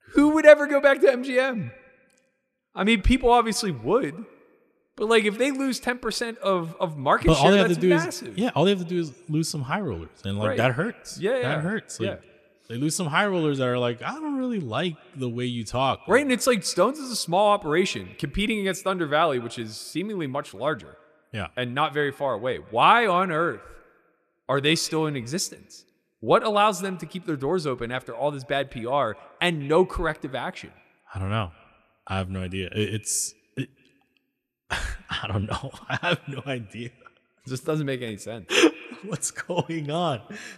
Who would ever go back to MGM? I mean, people obviously would, but like if they lose ten percent of of market but share, all they have that's to do massive. Is, yeah, all they have to do is lose some high rollers, and like right. that hurts. Yeah, that yeah. hurts. Like, yeah. They lose some high rollers that are like, I don't really like the way you talk. Right, and it's like Stones is a small operation competing against Thunder Valley, which is seemingly much larger. Yeah. And not very far away. Why on earth are they still in existence? What allows them to keep their doors open after all this bad PR and no corrective action? I don't know. I have no idea. It's it, I don't know. I have no idea. It just doesn't make any sense. what's going on